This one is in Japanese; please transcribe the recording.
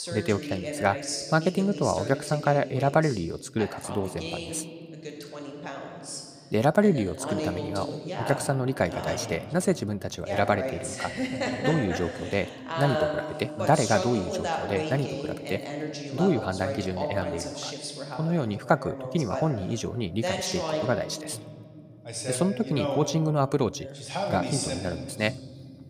触れておきたいんですが、マーケティングとはお客さんから選ばれる理由を作る活動全般ですで。選ばれる理由を作るためにはお客さんの理解が大事で、なぜ自分たちは選ばれているのか、どういう状況で何と比べて、誰がどういう状況で何と比べて、どういう判断基準で選んでいるのか、このように深く時には本人以上に理解していくことが大事です。でその時にコーチングのアプローチがヒントになるんですね。